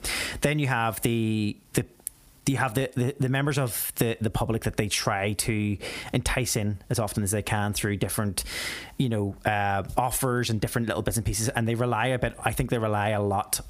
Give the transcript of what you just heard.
Then you have the the you have the the, the members of the the public that they try to entice in as often as they can through different you know, uh offers and different little bits and pieces and they rely a bit I think they rely a lot